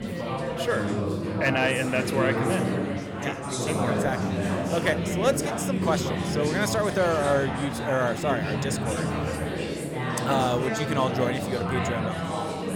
Sure, and I and that's where I come in. Yeah, T- exactly. T-Morph. Exactly. Okay, so let's get to some questions. So we're gonna start with our, our, our, our sorry, our Discord, uh, which you can all join if you go to patreoncom